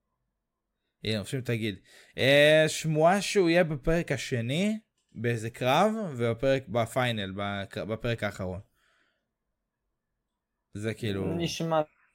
הנה רוצים תגיד. שמועה שהוא יהיה בפרק השני באיזה קרב ובפרק בפיינל בפרק, בפרק האחרון. זה כאילו... נשמע